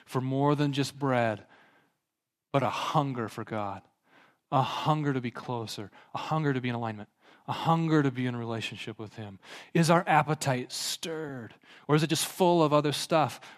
for more than just bread, but a hunger for God? A hunger to be closer, a hunger to be in alignment, a hunger to be in relationship with Him. Is our appetite stirred, or is it just full of other stuff